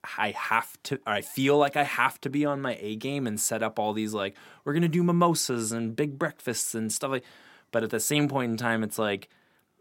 i have to or i feel like i have to be on my a game and set up all these like we're gonna do mimosas and big breakfasts and stuff like but at the same point in time it's like